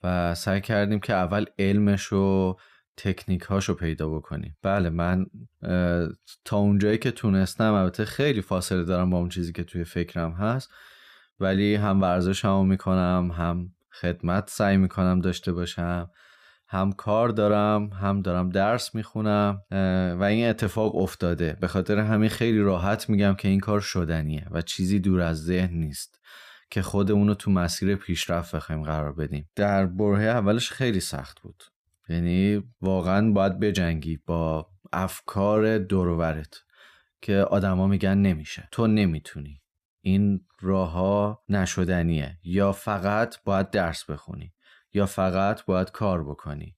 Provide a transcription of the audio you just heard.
و سعی کردیم که اول علمش و تکنیک رو پیدا بکنیم بله من تا اونجایی که تونستم البته خیلی فاصله دارم با اون چیزی که توی فکرم هست ولی هم ورزش همو میکنم هم خدمت سعی میکنم داشته باشم هم کار دارم هم دارم درس میخونم و این اتفاق افتاده به خاطر همین خیلی راحت میگم که این کار شدنیه و چیزی دور از ذهن نیست که خود اونو تو مسیر پیشرفت بخوایم قرار بدیم در بره اولش خیلی سخت بود یعنی واقعا باید بجنگی با افکار دروبرت که آدما میگن نمیشه تو نمیتونی این ها نشدنیه یا فقط باید درس بخونی یا فقط باید کار بکنی